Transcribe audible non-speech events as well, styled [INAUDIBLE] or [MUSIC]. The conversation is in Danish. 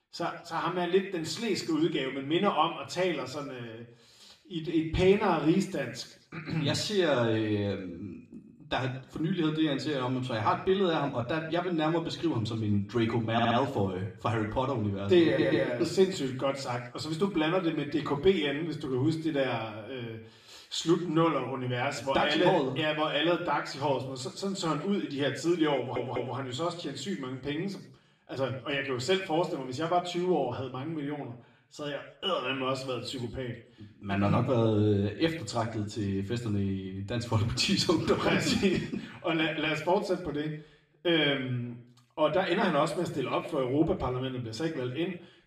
Så har så han lidt den slæske udgave, men minder om og taler sådan øh, i et, et pænere rigsdansk. [COUGHS] jeg ser... Øh, der er, for nylig for det en serie om så jeg har et billede af ham, og der, jeg vil nærmere beskrive ham som en Draco Malfoy fra Harry Potter-universet. Det er sindssygt godt sagt. Og så altså, hvis du blander det med DKBN, hvis du kan huske det der øh, slut-nuller-univers. hvor alle, Ja, hvor alle er dags i håret. Sådan, så, sådan så han ud i de her tidlige år, hvor han jo så også tjente sygt mange penge, så Altså, og jeg kan jo selv forestille mig, hvis jeg var 20 år og havde mange millioner, så havde jeg nemlig også været psykopat. Man har nok været eftertragtet til festerne i dansk Fotoboti så Og lad, lad os fortsætte på det. Øhm, og der ender han også med at stille op for Europaparlamentet, bliver så ikke valgt ind.